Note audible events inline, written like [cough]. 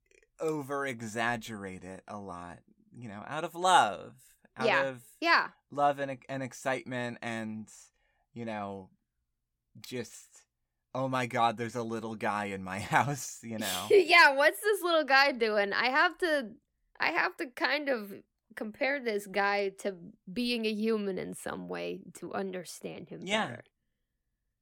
over exaggerate it a lot you know out of love out yeah. of yeah love and, and excitement and you know just oh my god there's a little guy in my house you know [laughs] yeah what's this little guy doing i have to i have to kind of compare this guy to being a human in some way to understand him yeah. better.